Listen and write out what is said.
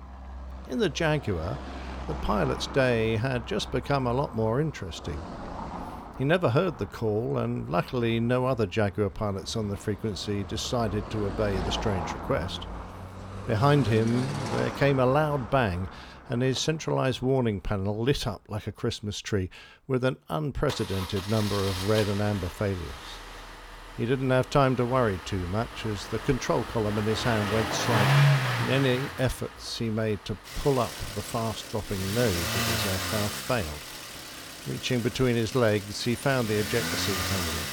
In the Jaguar, the pilot's day had just become a lot more interesting. He never heard the call, and luckily, no other Jaguar pilots on the frequency decided to obey the strange request. Behind him there came a loud bang, and his centralised warning panel lit up like a Christmas tree with an unprecedented number of red and amber failures. He didn't have time to worry too much, as the control column in his hand went slack, and any efforts he made to pull up the fast-dropping nose of his aircraft failed. Reaching between his legs, he found the ejector seat handle.